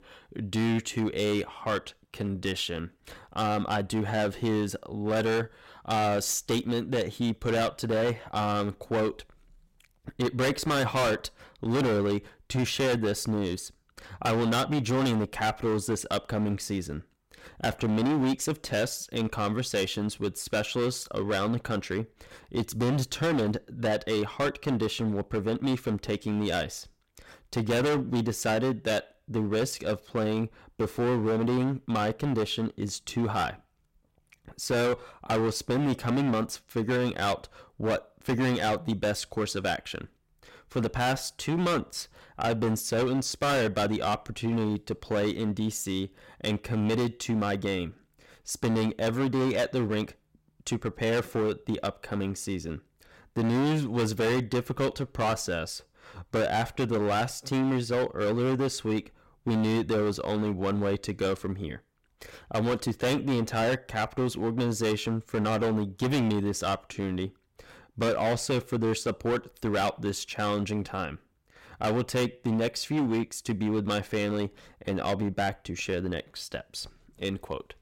due to a heart condition. Um, I do have his letter. Uh, statement that he put out today, um, quote, "It breaks my heart literally to share this news. I will not be joining the capitals this upcoming season. After many weeks of tests and conversations with specialists around the country, it's been determined that a heart condition will prevent me from taking the ice. Together, we decided that the risk of playing before remedying my condition is too high. So, I will spend the coming months figuring out what, figuring out the best course of action. For the past 2 months, I've been so inspired by the opportunity to play in DC and committed to my game, spending every day at the rink to prepare for the upcoming season. The news was very difficult to process, but after the last team result earlier this week, we knew there was only one way to go from here i want to thank the entire capitals organization for not only giving me this opportunity, but also for their support throughout this challenging time. i will take the next few weeks to be with my family and i'll be back to share the next steps. end quote.